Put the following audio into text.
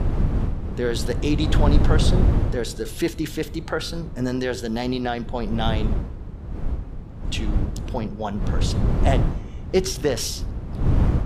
there's the 80 20 person, there's the 50 50 person, and then there's the 99.9 to 0.1 person. And it's this